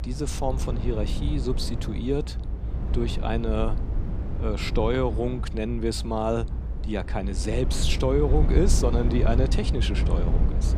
diese Form von Hierarchie substituiert durch eine Steuerung nennen wir es mal, die ja keine Selbststeuerung ist, sondern die eine technische Steuerung ist.